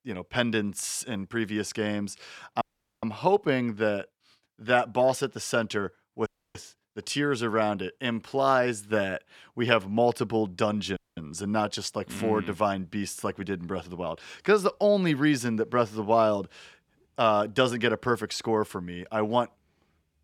you know, pendants in previous games. I'm hoping that that boss at the center with. The tiers around it implies that we have multiple dungeons and not just like four mm-hmm. divine beasts like we did in Breath of the Wild. Because the only reason that Breath of the Wild uh, doesn't get a perfect score for me, I want